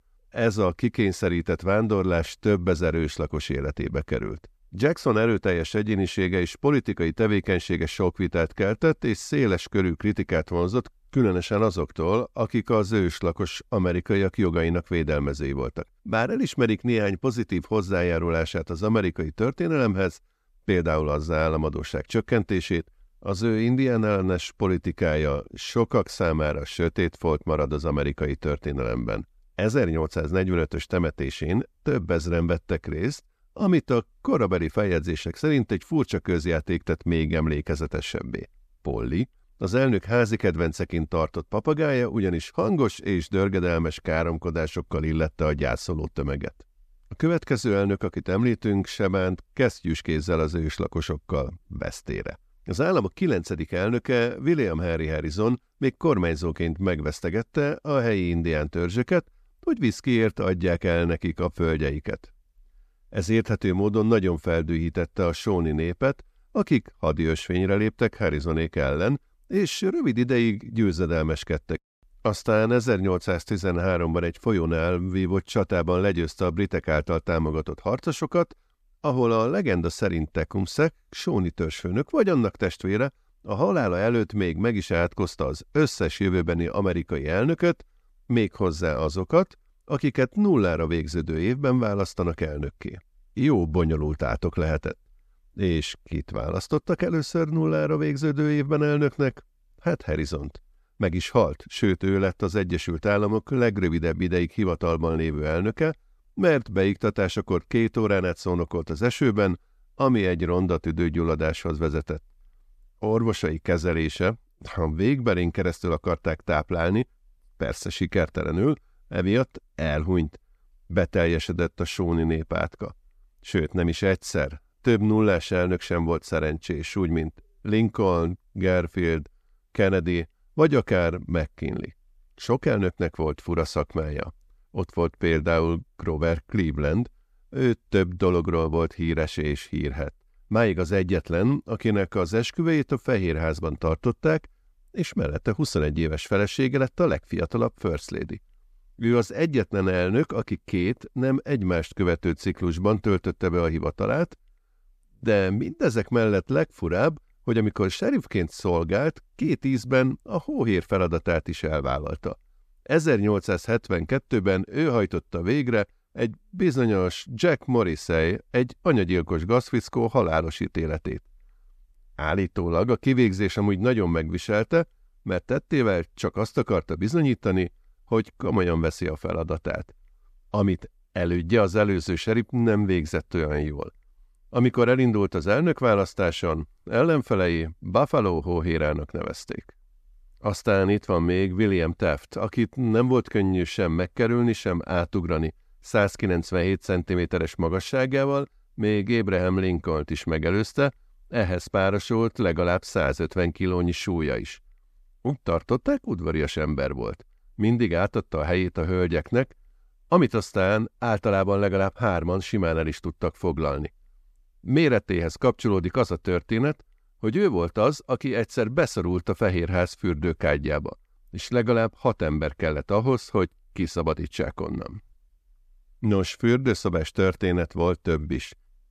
Ez a kikényszerített vándorlás több ezer őslakos életébe került. Jackson erőteljes egyénisége és politikai tevékenysége sok vitát keltett és széles körű kritikát vonzott, különösen azoktól, akik az őslakos amerikaiak jogainak védelmezői voltak. Bár elismerik néhány pozitív hozzájárulását az amerikai történelemhez, például az államadóság csökkentését, az ő indián ellenes politikája sokak számára sötét folt marad az amerikai történelemben. 1845-ös temetésén több ezeren vettek részt, amit a korabeli feljegyzések szerint egy furcsa közjáték tett még emlékezetesebbé. Polly, az elnök házi kedvenceként tartott papagája, ugyanis hangos és dörgedelmes káromkodásokkal illette a gyászoló tömeget. A következő elnök, akit említünk, sement kesztyűs kézzel az ős lakosokkal, vesztére. Az államok 9. elnöke, William Henry Harrison, még kormányzóként megvesztegette a helyi indián törzsöket, hogy viszkiért adják el nekik a földjeiket. Ez érthető módon nagyon feldühítette a sóni népet, akik hadi fényre léptek Harrisonék ellen, és rövid ideig győzedelmeskedtek. Aztán 1813-ban egy folyónál vívott csatában legyőzte a britek által támogatott harcosokat, ahol a legenda szerint Tekumszek, sóni törzsfőnök vagy annak testvére, a halála előtt még meg is átkozta az összes jövőbeni amerikai elnököt, még hozzá azokat, akiket nullára végződő évben választanak elnökké. Jó bonyolultátok lehetett. És kit választottak először nullára végződő évben elnöknek? Hát Herizont. Meg is halt, sőt ő lett az Egyesült Államok legrövidebb ideig hivatalban lévő elnöke, mert beiktatásakor két órán átszónokolt az esőben, ami egy ronda üdőgyulladáshoz vezetett. Orvosai kezelése, ha végberén keresztül akarták táplálni, persze sikertelenül, emiatt elhunyt. Beteljesedett a sóni népátka. Sőt, nem is egyszer. Több nullás elnök sem volt szerencsés, úgy, mint Lincoln, Garfield, Kennedy, vagy akár McKinley. Sok elnöknek volt fura szakmája. Ott volt például Grover Cleveland. Ő több dologról volt híres és hírhet. Máig az egyetlen, akinek az esküvőjét a fehérházban tartották, és mellette 21 éves felesége lett a legfiatalabb First Lady. Ő az egyetlen elnök, aki két, nem egymást követő ciklusban töltötte be a hivatalát, de mindezek mellett legfurább, hogy amikor serifként szolgált, két ízben a hóhér feladatát is elvállalta. 1872-ben ő hajtotta végre egy bizonyos Jack Morrissey, egy anyagyilkos gazfiszkó halálos Állítólag a kivégzés amúgy nagyon megviselte, mert tettével csak azt akarta bizonyítani, hogy komolyan veszi a feladatát. Amit elődje az előző serip nem végzett olyan jól. Amikor elindult az elnökválasztáson, ellenfelei Buffalo hóhérának nevezték. Aztán itt van még William Taft, akit nem volt könnyű sem megkerülni, sem átugrani. 197 cm-es magasságával még Abraham lincoln is megelőzte, ehhez párosolt legalább 150 kilónyi súlya is. Úgy tartották, udvarias ember volt. Mindig átadta a helyét a hölgyeknek, amit aztán általában legalább hárman simán el is tudtak foglalni. Méretéhez kapcsolódik az a történet, hogy ő volt az, aki egyszer beszorult a fehérház fürdőkádjába, és legalább hat ember kellett ahhoz, hogy kiszabadítsák onnan. Nos, fürdőszabás történet volt több is,